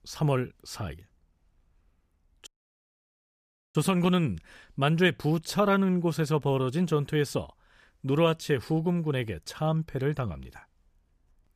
3월 4일 조선군은 만주의 부차라는 곳에서 벌어진 전투에서 누르아치의 후금군에게 참패를 당합니다